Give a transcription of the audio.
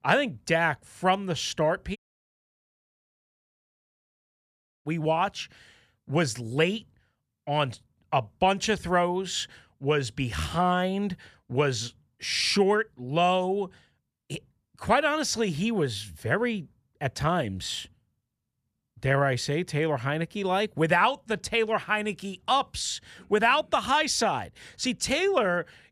I think Dak from the start. Pete we watch was late on. A bunch of throws, was behind, was short, low. He, quite honestly, he was very, at times, dare I say, Taylor Heineke like without the Taylor Heineke ups, without the high side. See, Taylor